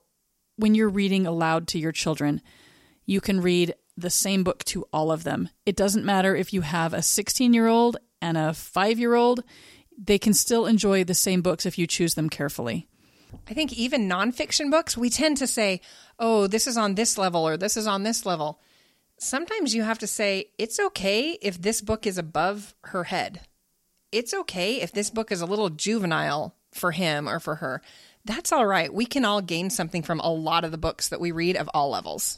when you're reading aloud to your children, you can read the same book to all of them. It doesn't matter if you have a 16 year old and a five year old, they can still enjoy the same books if you choose them carefully. I think even nonfiction books, we tend to say, oh, this is on this level or this is on this level. Sometimes you have to say, it's okay if this book is above her head. It's okay if this book is a little juvenile for him or for her. That's all right. We can all gain something from a lot of the books that we read of all levels.